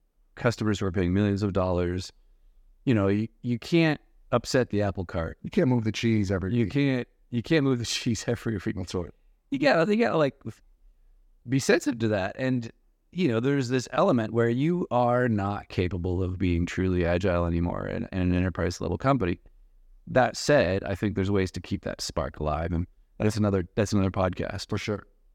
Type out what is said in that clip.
customers who are paying millions of dollars, you know, you, you can't upset the Apple cart. You can't move the cheese ever. You week. can't you can't move the cheese every feet. You gotta you think like, be sensitive to that and you know there's this element where you are not capable of being truly agile anymore in, in an enterprise level company that said i think there's ways to keep that spark alive and that's another that's another podcast for sure